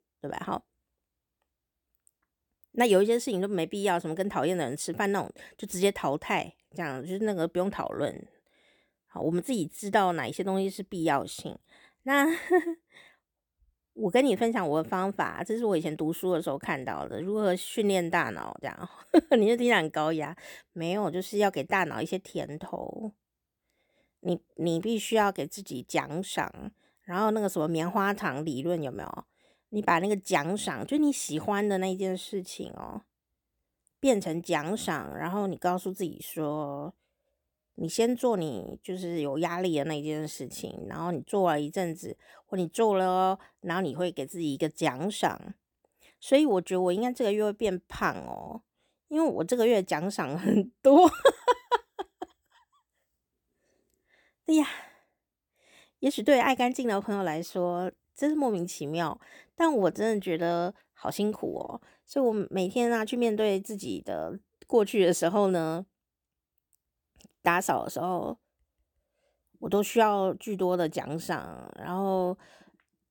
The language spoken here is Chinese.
，对吧？好，那有一些事情就没必要，什么跟讨厌的人吃饭那种，就直接淘汰，这样就是那个不用讨论。好，我们自己知道哪一些东西是必要性。那呵呵我跟你分享我的方法，这是我以前读书的时候看到的，如何训练大脑。这样呵呵你就经常来高压没有就是要给大脑一些甜头。你你必须要给自己奖赏，然后那个什么棉花糖理论有没有？你把那个奖赏，就你喜欢的那一件事情哦，变成奖赏，然后你告诉自己说。你先做你就是有压力的那一件事情，然后你做了一阵子，或你做了，然后你会给自己一个奖赏。所以我觉得我应该这个月会变胖哦，因为我这个月奖赏很多。哎呀，也许对爱干净的朋友来说真是莫名其妙，但我真的觉得好辛苦哦。所以我每天啊去面对自己的过去的时候呢。打扫的时候，我都需要巨多的奖赏，然后